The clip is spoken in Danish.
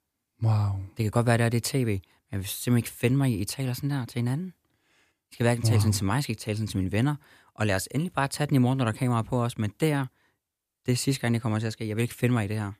Wow. Det kan godt være, at det, her, det er tv, men jeg vil simpelthen ikke finde mig i, at I taler sådan der til hinanden. Jeg skal virkelig ikke wow. tale sådan til mig, jeg skal ikke tale sådan til mine venner, og lad os endelig bare tage den i morgen, når der kommer kamera er på os, men der, det er sidste gang, jeg kommer til at ske, jeg vil ikke finde mig i det her.